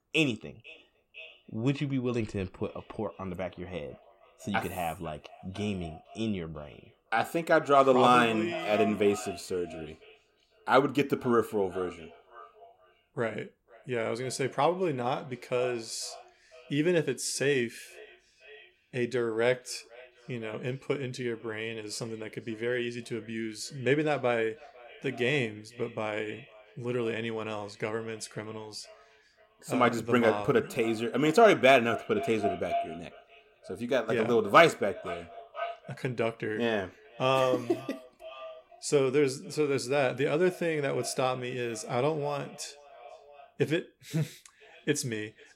anything. Would you be willing to put a port on the back of your head so you could th- have like gaming in your brain? I think I draw the Plumly. line at invasive surgery. I would get the peripheral version. Right. Yeah. I was going to say probably not because even if it's safe, a direct, you know, input into your brain is something that could be very easy to abuse. Maybe not by the games, but by literally anyone else, governments, criminals. Somebody uh, just bring a, put a taser. Or, I mean, it's already bad enough to put a taser to the back of your neck. So if you got like yeah, a little device back there, a conductor. Yeah. Um So there's, so there's that. The other thing that would stop me is I don't want, if it it's me.